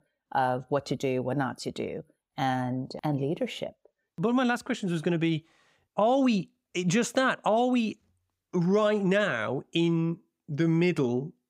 of what to do, what not to do, and, and leadership. But my last questions was going to be are we just that? Are we right now in the middle